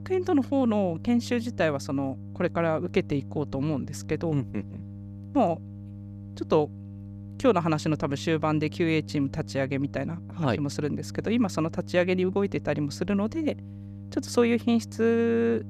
クエンドの方の研修自体はそのこれから受けていこうと思うんですけど もうちょっと今日の話の多分終盤で QA チーム立ち上げみたいな話もするんですけど、はい、今その立ち上げに動いてたりもするのでちょっとそういう品質